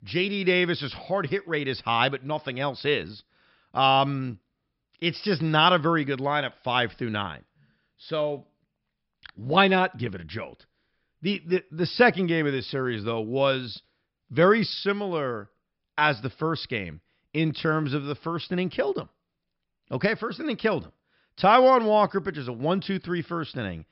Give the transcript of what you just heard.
JD Davis' hard hit rate is high, but nothing else is. Um it's just not a very good lineup, five through nine. So why not give it a jolt? The, the, the second game of this series, though, was very similar as the first game in terms of the first inning killed him. Okay, first inning killed him. Tywan Walker pitches a 1 2 3 first inning